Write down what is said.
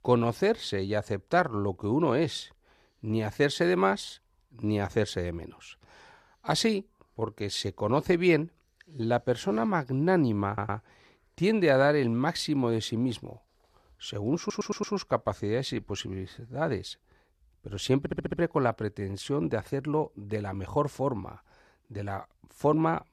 conocerse y aceptar lo que uno es, ni hacerse de más ni hacerse de menos. Así, porque se conoce bien, la persona magnánima tiende a dar el máximo de sí mismo, según sus capacidades y posibilidades, pero siempre con la pretensión de hacerlo de la mejor forma, de la forma